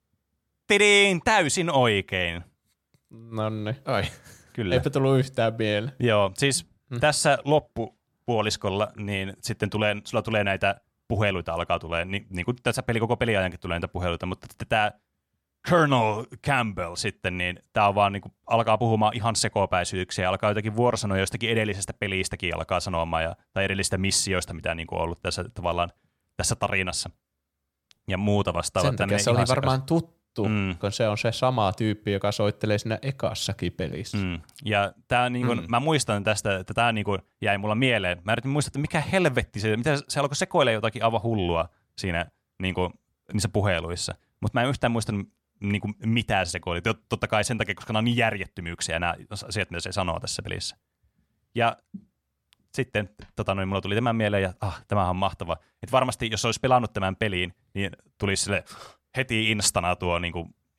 Tidin, täysin oikein. No Ai. Kyllä. Eipä tullut yhtään vielä. Joo, siis mm. tässä loppupuoliskolla niin sitten tulee, sulla tulee näitä puheluita, alkaa tulee, niin, niin kuin tässä peli, koko peliajankin tulee näitä puheluita, mutta tämä Colonel Campbell sitten, niin tämä niin alkaa puhumaan ihan sekopäisyyksiä ja alkaa jotakin vuorosanoja edellisestä pelistäkin alkaa sanomaan ja, tai edellisistä missioista, mitä on niin ollut tässä tavallaan tässä tarinassa. Ja muuta vastaavaa. Sen on takia se oli varmaan tuttu, mm. kun se on se sama tyyppi, joka soittelee siinä ekassakin pelissä. Mm. Ja tää, niin kun, mm. Mä muistan tästä, että tämä niin jäi mulla mieleen. Mä yritin muistaa, että mikä helvetti se Mitä se alkoi sekoilemaan jotakin aivan hullua siinä niin kun, niissä puheluissa. Mutta mä en yhtään muistanut Niinku mitään se Totta kai sen takia, koska nämä on niin järjettömyyksiä nämä asiat, mitä se sanoo tässä pelissä. Ja sitten tota, noin, mulla tuli tämä mieleen, ja ah, tämä on mahtava. Että varmasti, jos olisi pelannut tämän peliin, niin tulisi sille heti instana tuo niin